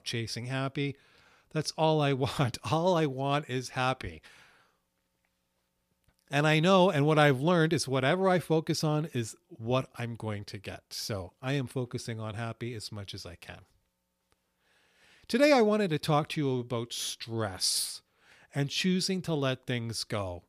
chasing happy that's all i want all i want is happy and I know, and what I've learned is whatever I focus on is what I'm going to get. So I am focusing on happy as much as I can. Today, I wanted to talk to you about stress and choosing to let things go.